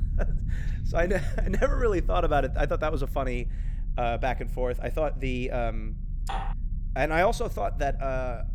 so I, ne- I never really thought about it. I thought that was a funny, uh, back and forth. I thought the. Um, and I also thought that uh,